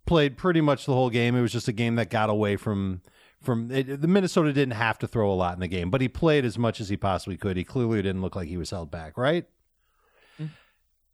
played pretty much the whole game. It was just a game that got away from. From it, the Minnesota didn't have to throw a lot in the game, but he played as much as he possibly could. He clearly didn't look like he was held back, right? Mm.